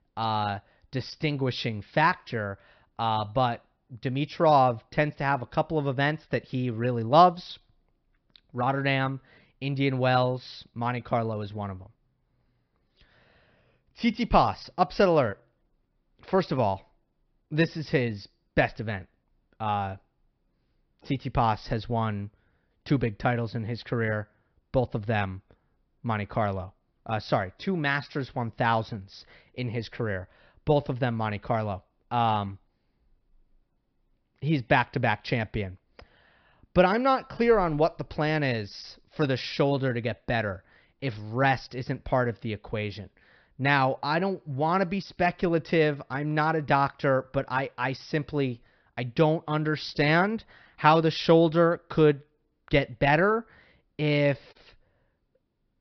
a uh, distinguishing factor. Uh, but Dimitrov tends to have a couple of events that he really loves Rotterdam, Indian Wells, Monte Carlo is one of them. TT Pass, upset alert. First of all, this is his best event. Uh, Titi Pass has won two big titles in his career, both of them Monte Carlo. Uh, sorry, two Masters one thousands in his career, both of them Monte Carlo. Um, he's back-to-back champion, but I'm not clear on what the plan is for the shoulder to get better. If rest isn't part of the equation. Now I don't want to be speculative. I'm not a doctor, but I, I simply I don't understand how the shoulder could get better if